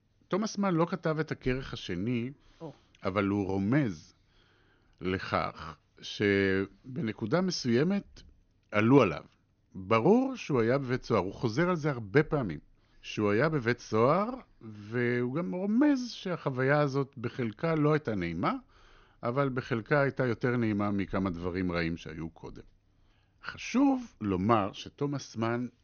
תומאס תומאסמן לא כתב את הכרך השני, oh. אבל הוא רומז לכך שבנקודה מסוימת עלו עליו. ברור שהוא היה בבית סוהר, הוא חוזר על זה הרבה פעמים, שהוא היה בבית סוהר, והוא גם רומז שהחוויה הזאת בחלקה לא הייתה נעימה, אבל בחלקה הייתה יותר נעימה מכמה דברים רעים שהיו קודם. חשוב לומר שתומאס שתומאסמן